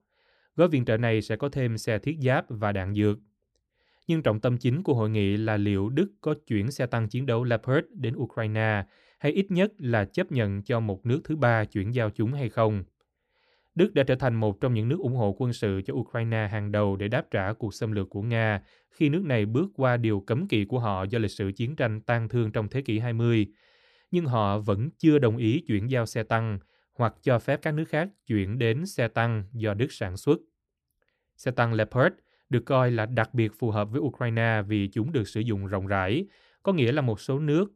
Gói viện trợ này sẽ có thêm xe thiết giáp và đạn dược, nhưng trọng tâm chính của hội nghị là liệu Đức có chuyển xe tăng chiến đấu Leopard đến Ukraine hay ít nhất là chấp nhận cho một nước thứ ba chuyển giao chúng hay không. Đức đã trở thành một trong những nước ủng hộ quân sự cho Ukraine hàng đầu để đáp trả cuộc xâm lược của Nga khi nước này bước qua điều cấm kỵ của họ do lịch sử chiến tranh tan thương trong thế kỷ 20. Nhưng họ vẫn chưa đồng ý chuyển giao xe tăng hoặc cho phép các nước khác chuyển đến xe tăng do Đức sản xuất. Xe tăng Leopard được coi là đặc biệt phù hợp với Ukraine vì chúng được sử dụng rộng rãi, có nghĩa là một số nước